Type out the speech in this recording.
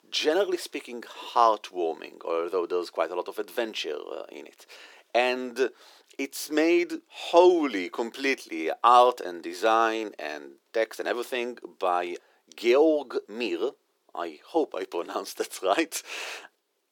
generally speaking, heartwarming, although there's quite a lot of adventure uh, in it. And it's made wholly, completely, art and design and text and everything by Georg Mir. I hope I pronounced that right.